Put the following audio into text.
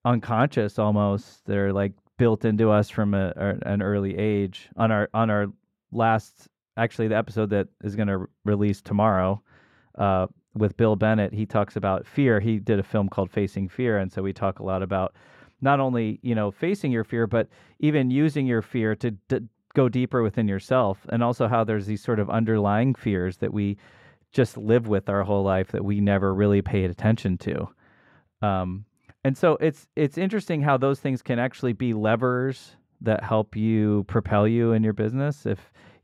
unconscious almost they're like built into us from a, a, an early age on our on our last actually the episode that is going to re- release tomorrow uh with Bill Bennett he talks about fear he did a film called Facing Fear and so we talk a lot about not only you know facing your fear but even using your fear to d- go deeper within yourself and also how there's these sort of underlying fears that we just live with our whole life that we never really paid attention to, um, and so it's it's interesting how those things can actually be levers that help you propel you in your business. If